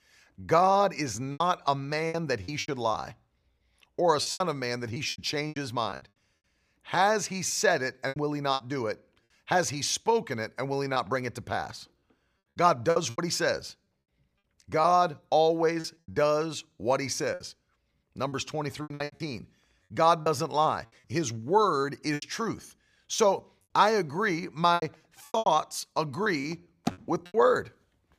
God is not a man that he should lie or a son of man that he should change his mind. Has he said it and will he not do it? Has he spoken it and will he not bring it to pass? God does what he says. God always does what he says. Numbers 23 19. God doesn't lie, his word is truth. So I agree, my thoughts agree with the word.